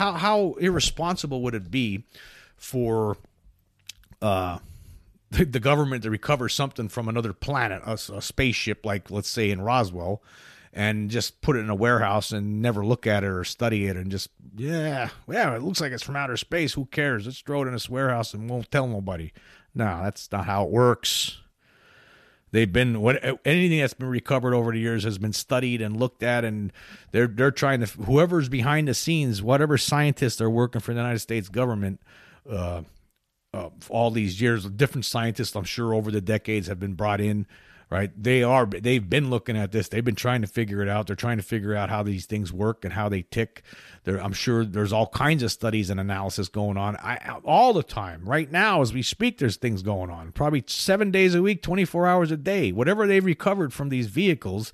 how how irresponsible would it be for uh the government to recover something from another planet, a spaceship, like let's say in Roswell, and just put it in a warehouse and never look at it or study it, and just yeah, yeah, it looks like it's from outer space. Who cares? Let's throw it in this warehouse and won't we'll tell nobody. No, that's not how it works. They've been what anything that's been recovered over the years has been studied and looked at, and they're they're trying to whoever's behind the scenes, whatever scientists are working for the United States government. uh, uh, all these years, different scientists, I'm sure, over the decades have been brought in. Right? They are. They've been looking at this. They've been trying to figure it out. They're trying to figure out how these things work and how they tick. They're, I'm sure there's all kinds of studies and analysis going on I, all the time. Right now, as we speak, there's things going on probably seven days a week, 24 hours a day. Whatever they've recovered from these vehicles,